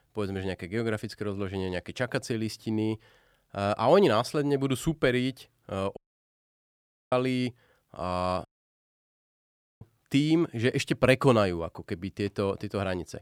povedzme, že nejaké geografické rozloženie, nejaké čakacie listiny a oni následne budú superiť prilakali tým, že ešte prekonajú ako keby tieto, tieto, hranice.